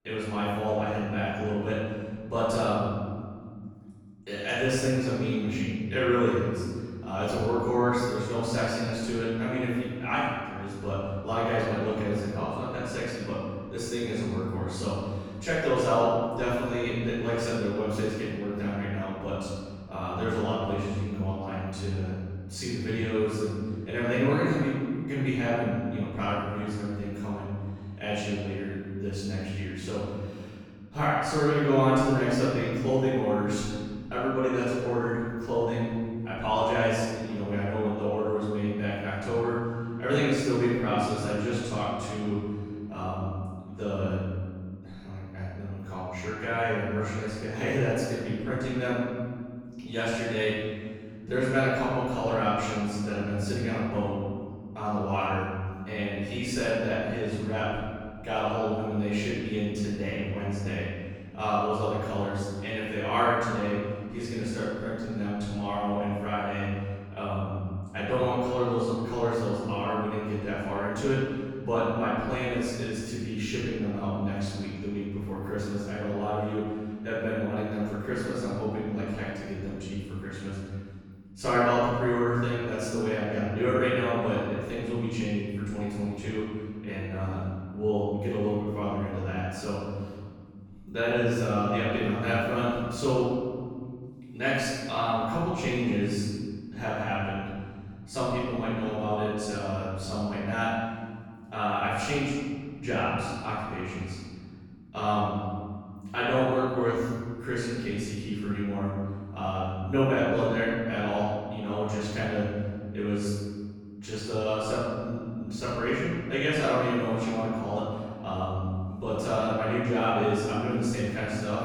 it was my fault. I hit him back a little bit, but, um, this thing's a mean machine. It really is. Uh, it's a workhorse. There's no sexiness to it. I mean, if you, I think there is, but a lot of guys might look at it, it's like, oh, it's not that sexy. But this thing is a workhorse. So, check those out. Definitely, like I said, their website's getting worked on right now. But uh, there's a lot of places you can go online to see the videos and and everything. And we're gonna have you, we're gonna be having you know product reviews and everything coming at you later this next year. So, all right. So we're gonna go on to the next update: clothing orders everybody that's ordered clothing i apologize you know we, i know the order was made back in october everything is still being processed i just talked to um, the I'm gonna, I'm gonna call him a shirt guy or merchandise guy that's gonna be printing them yesterday there's been a couple color options that have been sitting on a boat on the water and he said that his rep got a hold of him and they should be in today wednesday uh, those other colors, and if they are in today, he's gonna start printing them tomorrow and Friday. Um, I don't know what color those colors those are. We didn't get that far into it, but my plan is is to be shipping them out next week, the week before Christmas. I know a lot of you have been wanting them for Christmas. I'm hoping like heck to get them to you for Christmas. Sorry about the pre order thing. That's the way I've got to do it right now, but it, things will be changing for 2022, and uh, we'll get a little bit farther into that. So. That is uh, the update on that front. So, next, um, a couple changes have happened. Some people might know about it, uh, some might not. Uh, I've changed jobs, occupations. Um, I don't work with Chris and Casey Kiefer anymore. Uh, no bad blood there at all. You know, just kind of, it was. Just a separation, I guess. I don't even know what you want to call it. Um, but uh, my new job is I'm doing the same kind of stuff